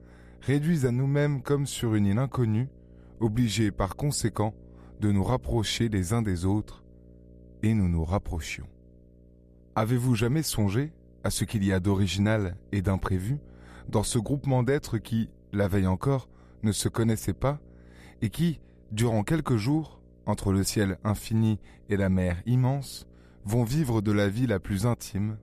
réduits à nous-mêmes comme sur une île inconnue, obligés par conséquent de nous rapprocher les uns des autres, et nous nous rapprochions. Avez-vous jamais songé à ce qu'il y a d'original et d'imprévu dans ce groupement d'êtres qui, la veille encore, ne se connaissaient pas, et qui, durant quelques jours, entre le ciel infini et la mer immense, vont vivre de la vie la plus intime,